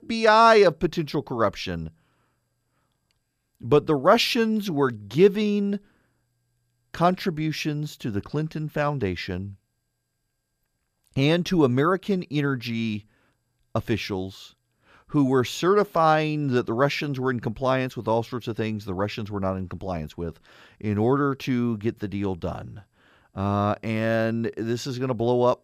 of potential corruption. but the russians were giving contributions to the clinton foundation. And to American energy officials who were certifying that the Russians were in compliance with all sorts of things the Russians were not in compliance with in order to get the deal done. Uh, and this is going to blow up